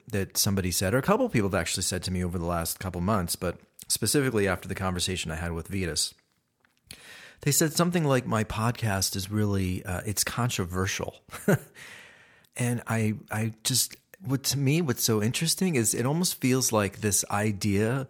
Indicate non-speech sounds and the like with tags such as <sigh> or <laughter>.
that, that somebody said, or a couple of people have actually said to me over the last couple months, but specifically after the conversation I had with Vetus. They said something like, "My podcast is really uh, it's controversial," <laughs> and I, I just what to me what's so interesting is it almost feels like this idea